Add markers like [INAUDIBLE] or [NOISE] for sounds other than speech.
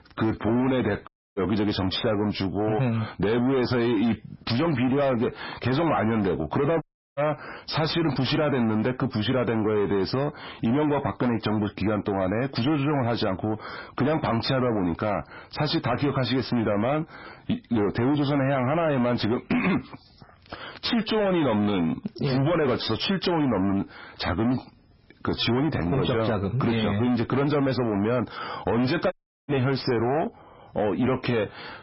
그 보은의 대가로 여기저기 정치자금 주고 내부에서의 이 부정 비리가 계속 완 연되고 그러다 보니까 사실은 부실화 됐는데 그 부실화 된 거에 대해서 이명박 박근혜 정부 기간 동안에 구조 조정을 하지 않고 그냥 방치하다 보니까 사실 다 기억하시겠습니다만 대우조선해양 하나에만 지금 [LAUGHS] 7조 원이 넘는, 두 예. 번에 걸쳐서 7조 원이 넘는 자금이, 그 지원이 된 공적 거죠. 공적 자금. 그렇죠. 예. 그 이제 그런 점에서 보면 언제까지 국민의 혈세로 어 이렇게